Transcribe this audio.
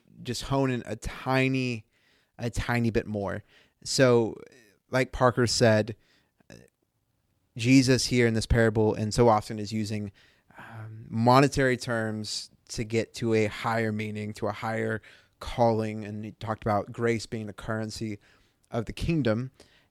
just hone in a tiny, a tiny bit more. So like Parker said, Jesus here in this parable, and so often, is using um, monetary terms to get to a higher meaning, to a higher calling, and he talked about grace being the currency of the kingdom.